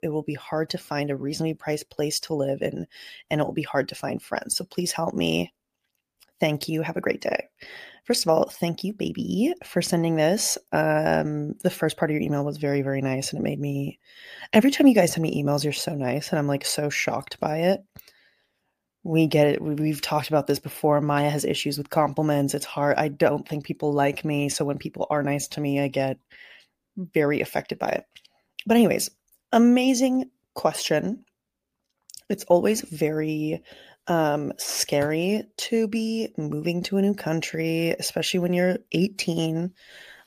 it will be hard to find a reasonably priced place to live in and it will be hard to find friends. So please help me. Thank you. Have a great day. First of all, thank you, baby, for sending this. Um, the first part of your email was very, very nice, and it made me. Every time you guys send me emails, you're so nice, and I'm like so shocked by it. We get it. We've talked about this before. Maya has issues with compliments. It's hard. I don't think people like me. So when people are nice to me, I get very affected by it. But, anyways, amazing question. It's always very um scary to be moving to a new country especially when you're 18